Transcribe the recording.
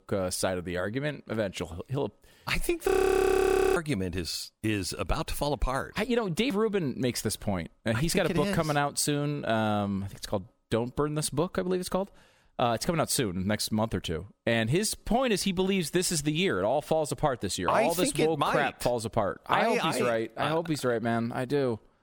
uh, side of the argument, eventually he'll. he'll I think the argument is is about to fall apart. I, you know, Dave Rubin makes this point. Uh, he's I think got a book coming out soon. Um, I think it's called "Don't Burn This Book." I believe it's called. Uh, it's coming out soon, next month or two. And his point is, he believes this is the year it all falls apart. This year, I all this woke crap falls apart. I, I hope he's I, right. I uh, hope he's right, man. I do.